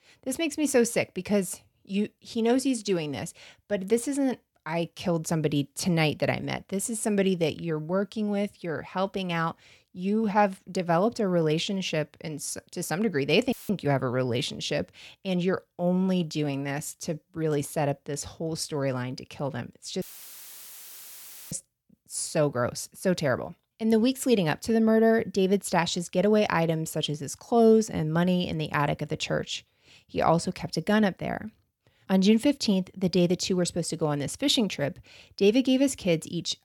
this makes me so sick because you he knows he's doing this but this isn't I killed somebody tonight that I met. This is somebody that you're working with, you're helping out. You have developed a relationship, and to some degree, they think you have a relationship, and you're only doing this to really set up this whole storyline to kill them. It's just so gross, so terrible. In the weeks leading up to the murder, David stashes getaway items such as his clothes and money in the attic of the church. He also kept a gun up there. On June 15th, the day the two were supposed to go on this fishing trip, David gave his kids each